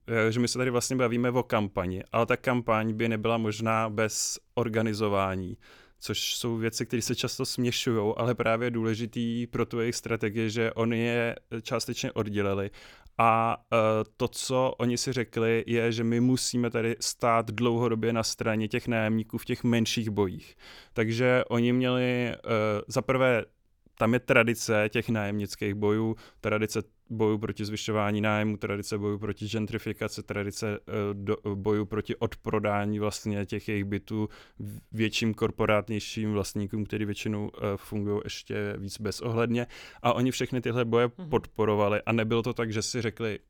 Že my se tady vlastně bavíme o kampani, ale ta kampaň by nebyla možná bez organizování což jsou věci, které se často směšují, ale právě důležitý pro tu jejich strategii, že oni je částečně oddělili. A to, co oni si řekli, je, že my musíme tady stát dlouhodobě na straně těch nájemníků v těch menších bojích. Takže oni měli za prvé tam je tradice těch nájemnických bojů, tradice bojů proti zvyšování nájemů, tradice bojů proti gentrifikaci, tradice bojů proti odprodání vlastně těch jejich bytů větším korporátnějším vlastníkům, kteří většinou fungují ještě víc bezohledně. A oni všechny tyhle boje podporovali, a nebylo to tak, že si řekli: